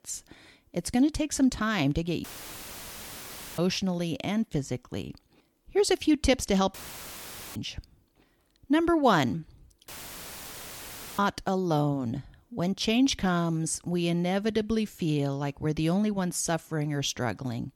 It's going to take some time to get emotionally and physically. Here's a few tips to help change. Number one, not alone. When change comes, we inevitably feel like we're the only ones suffering or struggling.